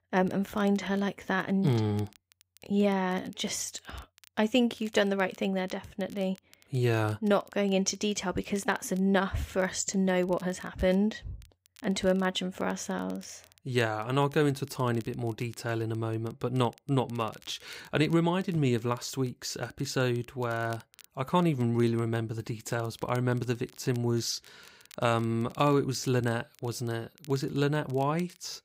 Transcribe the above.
um, and find her like that. And mm. yeah, just, I think you've done the right thing there, definitely. Yeah. Not going into detail because that's enough for us to know what has happened and to imagine for ourselves. Yeah, and I'll go into a tiny bit more detail in a moment, but not not much. And it reminded me of last week's episode where I can't even really remember the details, but I remember the victim was um oh it was Lynette, wasn't it? Was it Lynette White?